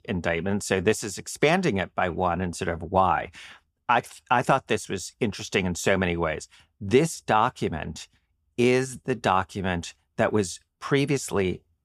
indictment. So this is expanding it by one instead of why. I, th- I thought this was interesting in so many ways. This document. Is the document that was previously